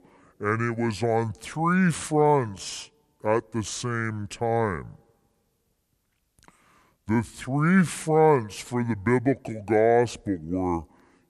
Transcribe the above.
and it was on three fronts at the same time. The three fronts for the biblical gospel were